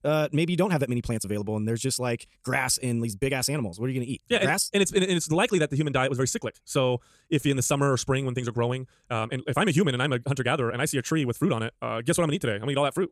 uh maybe you don't have that many plants available and there's just like grass and these big ass animals what are you gonna eat the yeah and, grass? and it's and it's likely that the human diet was very cyclic so if in the summer or spring when things are growing um, and if i'm a human and i'm a hunter-gatherer and i see a tree with fruit on it uh, guess what i'm gonna eat today i'm gonna eat all that fruit